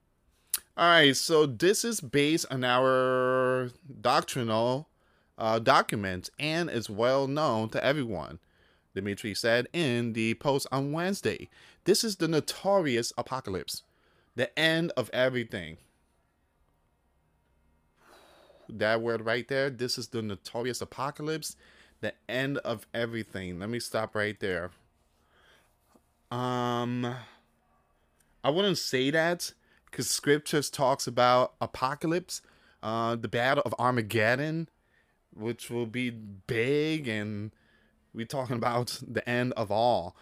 all right so this is based on our doctrinal uh, documents and is well known to everyone dimitri said in the post on wednesday this is the notorious apocalypse the end of everything that word right there this is the notorious apocalypse the end of everything let me stop right there um i wouldn't say that Cause scriptures talks about apocalypse, uh, the battle of Armageddon, which will be big, and we are talking about the end of all.